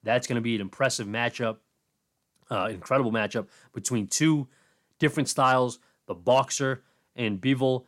That's going to be an impressive matchup, uh, incredible matchup between two different styles the boxer and Bivol